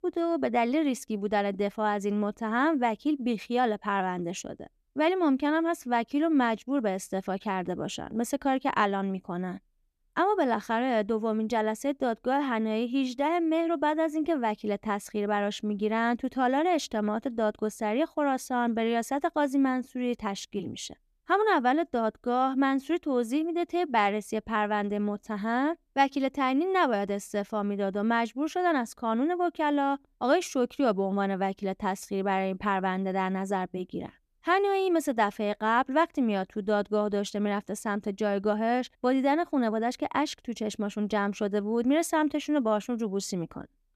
بوده و به دلیل ریسکی بودن دفاع از این متهم وکیل بیخیال پرونده شده ولی ممکنم هست وکیل رو مجبور به استفا کرده باشن مثل کاری که الان میکنن اما بالاخره دومین جلسه دادگاه هنایی 18 مهر رو بعد از اینکه وکیل تسخیر براش میگیرن تو تالار اجتماعات دادگستری خراسان به ریاست قاضی منصوری تشکیل میشه همون اول دادگاه منصوری توضیح میده ته بررسی پرونده متهم وکیل تعیین نباید استعفا میداد و مجبور شدن از کانون وکلا آقای شکری رو به عنوان وکیل تسخیر برای این پرونده در نظر بگیرن هنوی مثل دفعه قبل وقتی میاد تو دادگاه داشته میرفته سمت جایگاهش با دیدن خانوادش که عشق تو چشماشون جمع شده بود میره سمتشون رو باشون رو بوسی میکن.